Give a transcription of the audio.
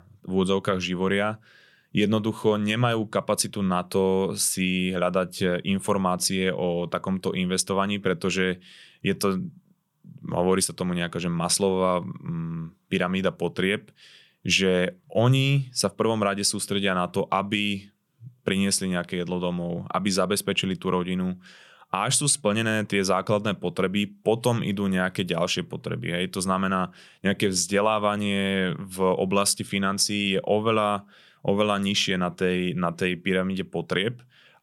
v údzovkách živoria, jednoducho nemajú kapacitu na to si hľadať informácie o takomto investovaní, pretože je to, hovorí sa tomu nejaká, že maslová pyramída potrieb, že oni sa v prvom rade sústredia na to, aby priniesli nejaké jedlo domov, aby zabezpečili tú rodinu. A až sú splnené tie základné potreby, potom idú nejaké ďalšie potreby. Hej. To znamená, nejaké vzdelávanie v oblasti financií je oveľa, oveľa nižšie na tej, na tej pyramíde potrieb